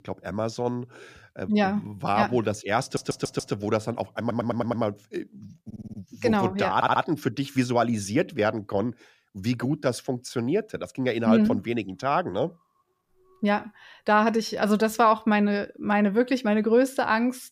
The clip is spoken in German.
glaube, Amazon äh, war wohl das erste, wo das dann auf einmal äh, wo wo Daten für dich visualisiert werden konnten, wie gut das funktionierte. Das ging ja innerhalb Hm. von wenigen Tagen, ne? Ja, da hatte ich, also das war auch meine meine wirklich meine größte